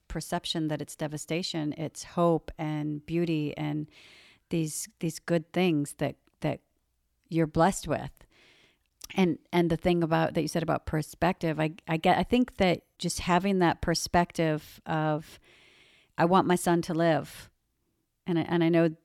perception that it's devastation, it's hope and beauty and these, these good things that, that you're blessed with. And and the thing about that you said about perspective, I I get. I think that just having that perspective of, I want my son to live, and I, and I know